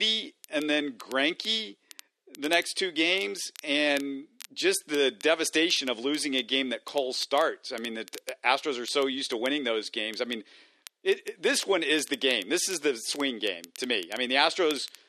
and then Granky the next two games, and just the devastation of losing a game that Cole starts. I mean, the Astros are so used to winning those games. I mean. It, it, this one is the game. This is the swing game to me. I mean, the Astros.